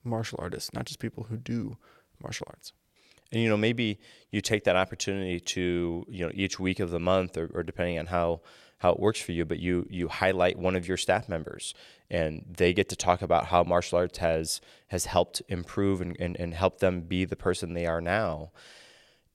martial artists, not just people who do martial arts. And you know, maybe you take that opportunity to you know each week of the month, or, or depending on how how it works for you, but you you highlight one of your staff members, and they get to talk about how martial arts has has helped improve and and, and help them be the person they are now.